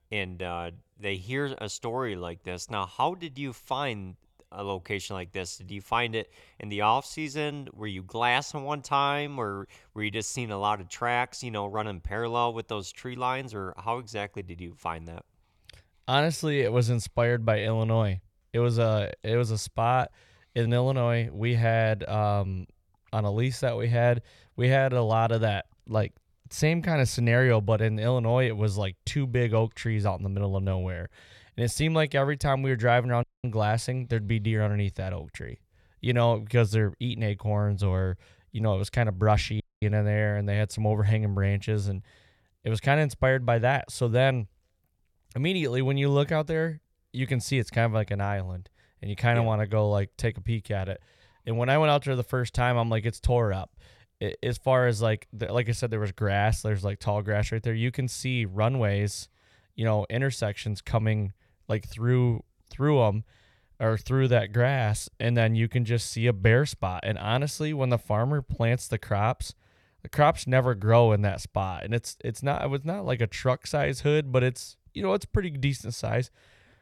and uh they hear a story like this. Now, how did you find a location like this did you find it in the off season were you glassing one time or were you just seeing a lot of tracks you know running parallel with those tree lines or how exactly did you find that honestly it was inspired by illinois it was a it was a spot in illinois we had um, on a lease that we had we had a lot of that like same kind of scenario but in illinois it was like two big oak trees out in the middle of nowhere and it seemed like every time we were driving around glassing, there'd be deer underneath that oak tree, you know, because they're eating acorns or, you know, it was kind of brushy in and there and they had some overhanging branches. And it was kind of inspired by that. So then immediately when you look out there, you can see it's kind of like an island and you kind of yeah. want to go like take a peek at it. And when I went out there the first time, I'm like, it's tore up. It, as far as like, the, like I said, there was grass, there's like tall grass right there. You can see runways, you know, intersections coming like through through them or through that grass and then you can just see a bare spot and honestly when the farmer plants the crops the crops never grow in that spot and it's it's not it not like a truck size hood but it's you know it's pretty decent size